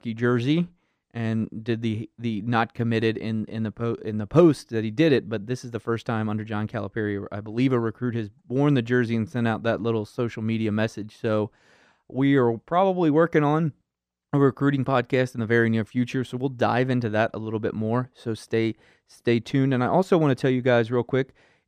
jersey and did the, the not committed in, in, the po- in the post that he did it. But this is the first time under John Calipari, I believe, a recruit has worn the jersey and sent out that little social media message. So we are probably working on. A recruiting podcast in the very near future. So we'll dive into that a little bit more. So stay stay tuned. And I also want to tell you guys real quick,